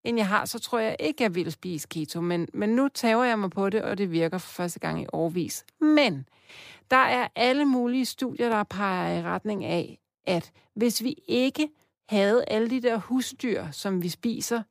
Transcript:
end jeg har, så tror jeg ikke, at jeg ville spise keto. Men, men, nu tager jeg mig på det, og det virker for første gang i årvis. Men der er alle mulige studier, der peger i retning af, at hvis vi ikke havde alle de der husdyr, som vi spiser,